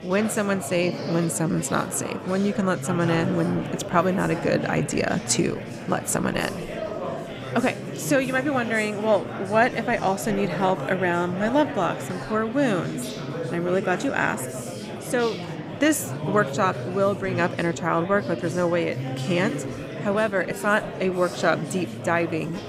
when someone's safe, when someone's not safe, when you can let someone in, when it's probably not a good idea to. Let someone in. Okay, so you might be wondering, well, what if I also need help around my love blocks and core wounds? I'm really glad you asked. So, this workshop will bring up inner child work. Like, there's no way it can't. However, it's not a workshop deep diving